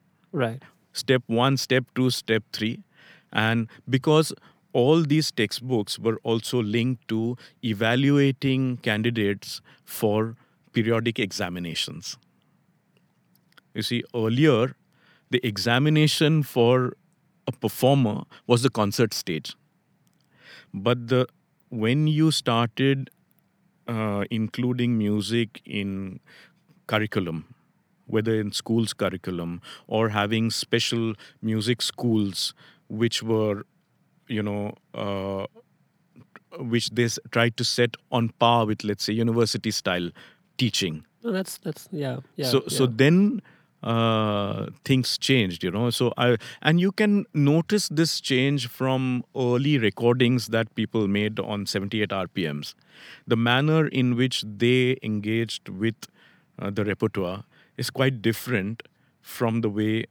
Right. Step one, step two, step three, and because all these textbooks were also linked to evaluating candidates for periodic examinations. You see earlier the examination for a performer was the concert stage. But the when you started uh, including music in curriculum, whether in schools curriculum or having special music schools which were, you know, uh, which they tried to set on par with, let's say, university-style teaching. Well, that's, that's yeah. yeah so yeah. so then uh, things changed, you know. So I and you can notice this change from early recordings that people made on 78 RPMs. The manner in which they engaged with uh, the repertoire is quite different from the way